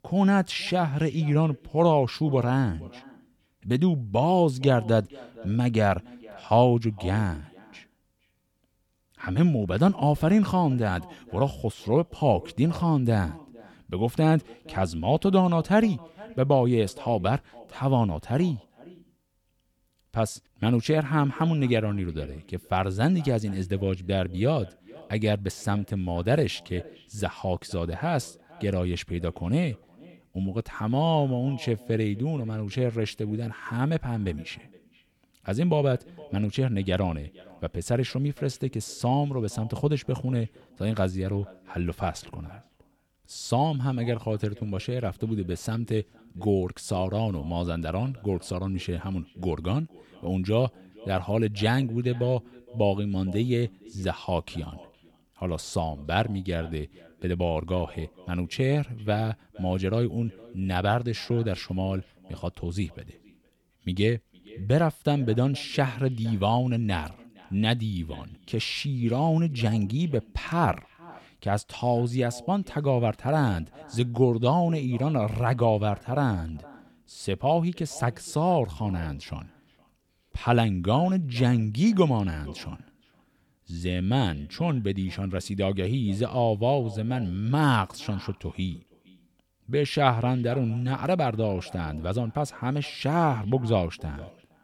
کند شهر ایران پر آشوب و رنج بدو باز گردد مگر تاج و گنج همه موبدان آفرین خواندند و را خسرو پاکدین خواندند بگفتند که از مات و داناتری به بایست ها بر تواناتری پس منوچهر هم همون نگرانی رو داره که فرزندی که از این ازدواج بر بیاد اگر به سمت مادرش که زحاک زاده هست گرایش پیدا کنه اون موقع تمام و اون چه فریدون و منوچهر رشته بودن همه پنبه میشه از این بابت منوچهر نگرانه و پسرش رو میفرسته که سام رو به سمت خودش بخونه تا این قضیه رو حل و فصل کنن سام هم اگر خاطرتون باشه رفته بوده به سمت گرگساران و مازندران گرگساران میشه همون گرگان و اونجا در حال جنگ بوده با باقی مانده زحاکیان حالا سام بر میگرده به بارگاه منوچهر و ماجرای اون نبردش رو در شمال میخواد توضیح بده میگه برفتم بدان شهر دیوان نر نه دیوان که شیران جنگی به پر که از تازی اسبان تگاورترند ز گردان ایران رگاورترند سپاهی که سکسار خوانندشان پلنگان جنگی گمانندشان ز من چون به دیشان رسید آگهی ز آواز من مغزشان شد توهی به شهران درون نعره برداشتند و از آن پس همه شهر بگذاشتند